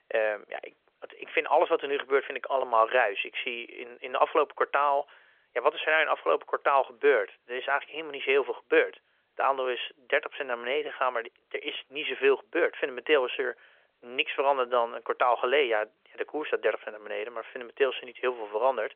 ja, ik, wat, ik vind alles wat er nu gebeurt, vind ik allemaal ruis. Ik zie in, in de afgelopen kwartaal... Ja, wat is er nou in de afgelopen kwartaal gebeurd? Er is eigenlijk helemaal niet zo heel veel gebeurd. Het aandeel is 30% naar beneden gaan, maar er is niet zoveel gebeurd. Fundamenteel is er... Niks veranderd dan een kwartaal geleden. Ja, de koers staat 30% naar beneden, maar fundamenteel is er niet heel veel veranderd.